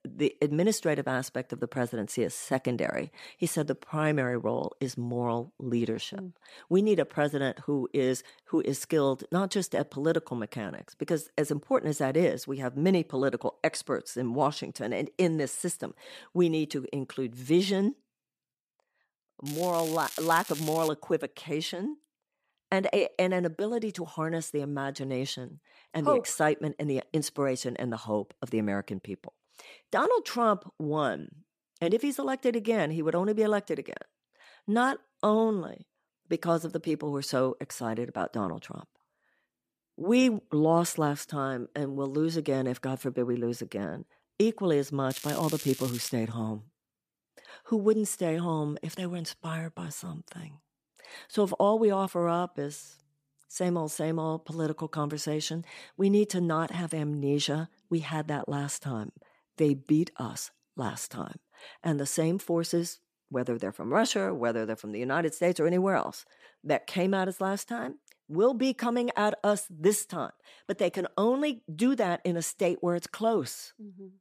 the administrative aspect of the presidency is secondary. He said the primary role is moral leadership. Mm-hmm. We need a president who is, who is skilled not just at political mechanics, because as important as that is, we have many political experts in Washington and in this system. We need to include vision, moral, la- lack of moral equivocation, and, a, and an ability to harness the imagination and hope. the excitement and the inspiration and the hope of the american people donald trump won and if he's elected again he would only be elected again not only because of the people who are so excited about donald trump we lost last time and we'll lose again if god forbid we lose again equally as much by all the people who stayed home who wouldn't stay home if they were inspired by something so if all we offer up is same old, same old political conversation, we need to not have amnesia. We had that last time. They beat us last time. And the same forces, whether they're from Russia, whether they're from the United States or anywhere else, that came at us last time will be coming at us this time. But they can only do that in a state where it's close. Mm-hmm.